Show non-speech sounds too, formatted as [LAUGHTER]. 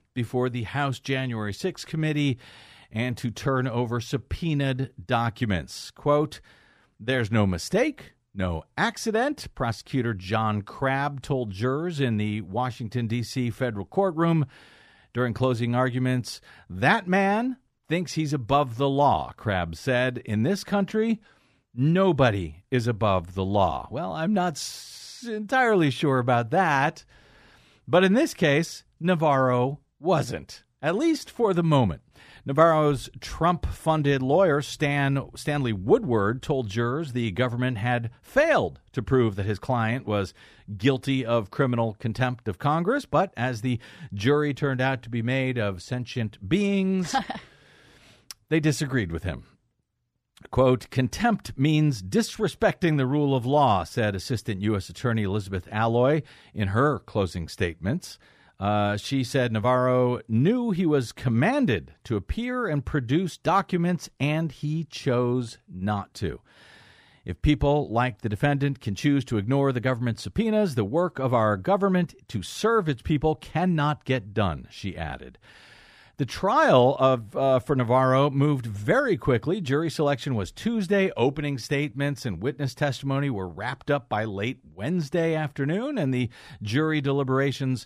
before the house january six committee and to turn over subpoenaed documents quote there's no mistake no accident prosecutor john crabb told jurors in the washington d c federal courtroom during closing arguments that man thinks he's above the law, Crabb said. In this country, nobody is above the law. Well, I'm not s- entirely sure about that. But in this case, Navarro wasn't, at least for the moment. Navarro's Trump-funded lawyer, Stan, Stanley Woodward, told jurors the government had failed to prove that his client was guilty of criminal contempt of Congress. But as the jury turned out to be made of sentient beings... [LAUGHS] They disagreed with him. Quote, contempt means disrespecting the rule of law, said Assistant U.S. Attorney Elizabeth Alloy in her closing statements. Uh, she said Navarro knew he was commanded to appear and produce documents, and he chose not to. If people like the defendant can choose to ignore the government subpoenas, the work of our government to serve its people cannot get done, she added. The trial of uh, for Navarro moved very quickly. Jury selection was Tuesday. Opening statements and witness testimony were wrapped up by late Wednesday afternoon, and the jury deliberations